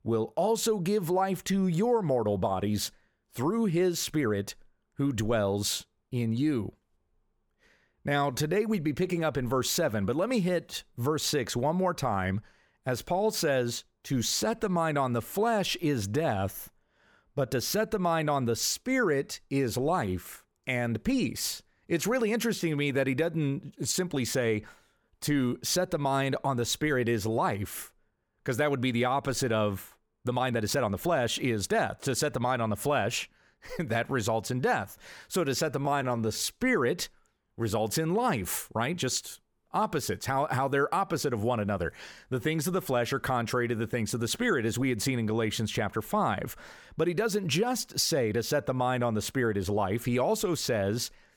will also give life to your mortal bodies through his spirit who dwells in you. Now, today we'd be picking up in verse 7, but let me hit verse 6 one more time. As Paul says, To set the mind on the flesh is death, but to set the mind on the spirit is life and peace. It's really interesting to me that he doesn't simply say, to set the mind on the spirit is life because that would be the opposite of the mind that is set on the flesh is death to set the mind on the flesh that results in death so to set the mind on the spirit results in life right just opposites how how they're opposite of one another the things of the flesh are contrary to the things of the spirit as we had seen in galatians chapter 5 but he doesn't just say to set the mind on the spirit is life he also says